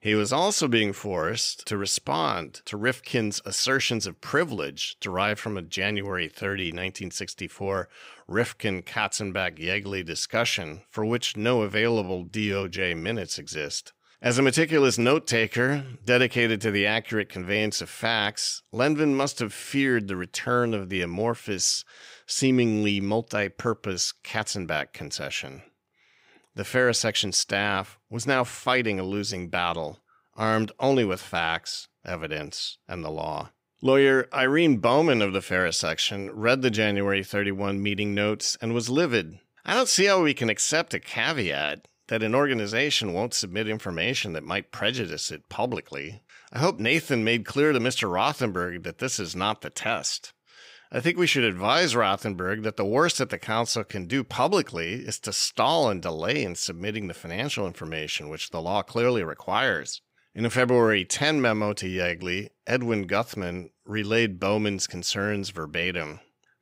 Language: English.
He was also being forced to respond to Rifkin's assertions of privilege derived from a January 30, 1964 Rifkin Katzenbach Yegley discussion, for which no available DOJ minutes exist. As a meticulous note taker dedicated to the accurate conveyance of facts, Lenvin must have feared the return of the amorphous, Seemingly multi purpose Katzenbach concession. The Ferris section staff was now fighting a losing battle, armed only with facts, evidence, and the law. Lawyer Irene Bowman of the Ferris section read the January 31 meeting notes and was livid. I don't see how we can accept a caveat that an organization won't submit information that might prejudice it publicly. I hope Nathan made clear to Mr. Rothenberg that this is not the test. I think we should advise Rothenberg that the worst that the council can do publicly is to stall and delay in submitting the financial information which the law clearly requires. In a February 10 memo to Yeagley, Edwin Guthman relayed Bowman's concerns verbatim.